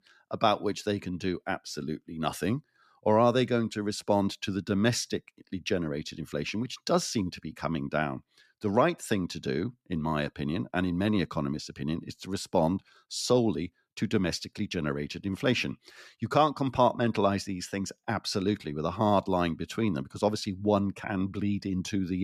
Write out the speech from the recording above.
about which they can do absolutely nothing? Or are they going to respond to the domestically generated inflation, which does seem to be coming down? The right thing to do, in my opinion, and in many economists' opinion, is to respond solely. To domestically generated inflation. You can't compartmentalize these things absolutely with a hard line between them because obviously one can bleed into the